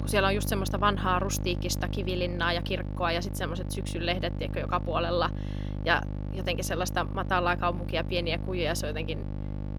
kun siellä on just semmoista vanhaa rustiikista kivilinnaa ja kirkkoa ja sitten semmoiset syksyn joka puolella. Ja jotenkin sellaista matalaa kaupunkia, pieniä kujia, se on jotenkin